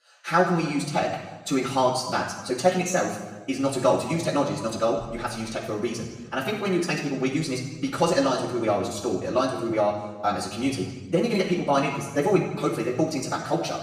How can we use tech to enhance that? So tech in itself is not a goal to use technology is not a goal you have to use tech for a reason and i think when you explain to people we're using this because it aligns with who we are as a school it aligns with who we are um, as a community then you're going to get people buying in because they've already hopefully they've bought into that culture